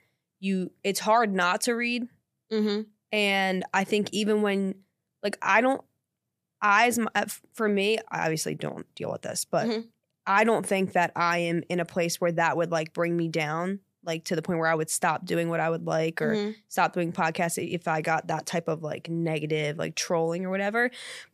you it's hard not to read mm-hmm. and i think even when like i don't eyes for me I obviously don't deal with this but mm-hmm. I don't think that I am in a place where that would like bring me down like to the point where I would stop doing what I would like or mm-hmm. stop doing podcasts if I got that type of like negative like trolling or whatever